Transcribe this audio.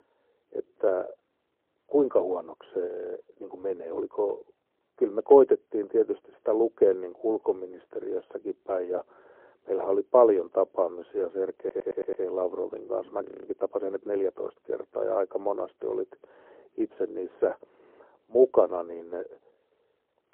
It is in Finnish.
kuinka huonoksi se niin kuin menee? Oliko, kyllä me koitettiin tietysti sitä lukea niin kuin ulkoministeriössäkin päin ja Meillähän oli paljon tapaamisia Sergei Lavrovin kanssa. Mäkin tapasin hänet 14 kertaa ja aika monasti olit itse niissä mukana. Niin